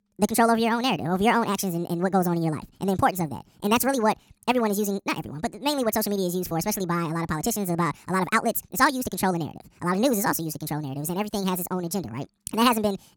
the control over your own narrative, over your own actions, and and what goes on in your life, and the importance of that, and that's really what. Everyone is using, not everyone, but mainly what social media is used for, especially by a lot of politicians, about a lot of outlets. It's all used to control a narrative. A lot of news is also used to control narratives, and everything has its own agenda, right? And that hasn't been